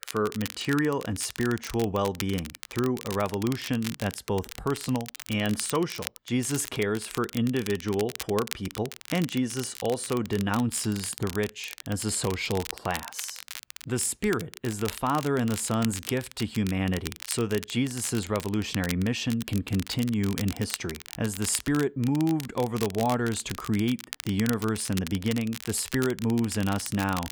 for material and spiritual well being through a revolution that's both personal and social. Jesus cares for individual poor people, and Jesus also denounces the rich as a social class. The Spirit is the Father and the Son's gift to humanity so that Jesus' revolutionary mission can continue in history. As the Spirit moved over the waters to create the universe in the beginning, the Spirit moves in us now